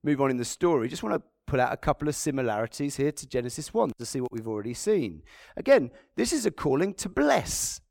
move on in the story, I just want to put out a couple of similarities here to Genesis 1 to see what we've already seen. Again, this is a calling to bless.